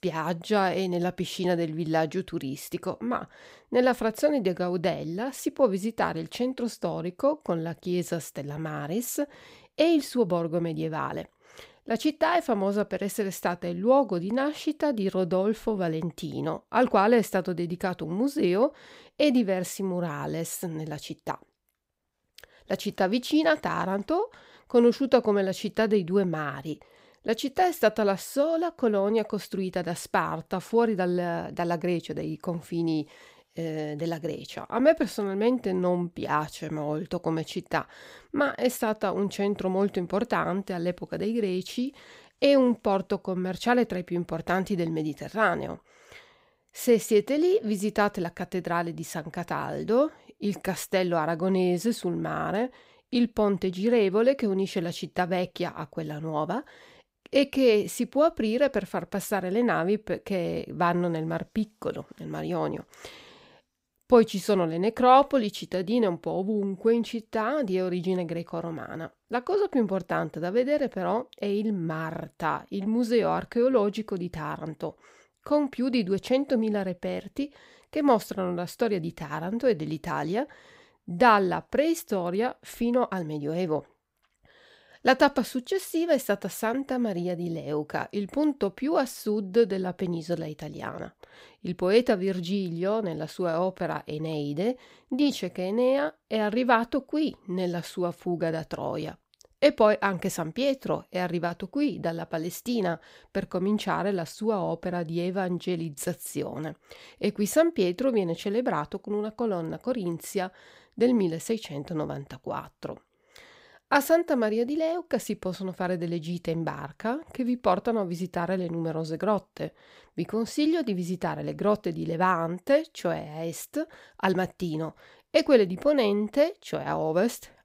e nella piscina del villaggio turistico, ma nella frazione di Gaudella si può visitare il centro storico con la chiesa Stella Maris e il suo borgo medievale. La città è famosa per essere stata il luogo di nascita di Rodolfo Valentino, al quale è stato dedicato un museo e diversi murales nella città. La città vicina, Taranto, conosciuta come la città dei due mari, la città è stata la sola colonia costruita da Sparta, fuori dal, dalla Grecia, dai confini della Grecia. A me personalmente non piace molto come città, ma è stata un centro molto importante all'epoca dei greci e un porto commerciale tra i più importanti del Mediterraneo. Se siete lì, visitate la cattedrale di San Cataldo, il castello aragonese sul mare, il ponte girevole che unisce la città vecchia a quella nuova e che si può aprire per far passare le navi che vanno nel Mar Piccolo, nel Mar Ionio. Poi ci sono le necropoli, cittadine un po' ovunque in città di origine greco-romana. La cosa più importante da vedere però è il Marta, il Museo archeologico di Taranto, con più di 200.000 reperti che mostrano la storia di Taranto e dell'Italia dalla preistoria fino al Medioevo. La tappa successiva è stata Santa Maria di Leuca, il punto più a sud della penisola italiana. Il poeta Virgilio, nella sua opera Eneide, dice che Enea è arrivato qui nella sua fuga da Troia e poi anche San Pietro è arrivato qui dalla Palestina per cominciare la sua opera di evangelizzazione. E qui San Pietro viene celebrato con una colonna corinzia del 1694. A Santa Maria di Leuca si possono fare delle gite in barca che vi portano a visitare le numerose grotte. Vi consiglio di visitare le grotte di Levante, cioè a est, al mattino e quelle di Ponente, cioè a ovest,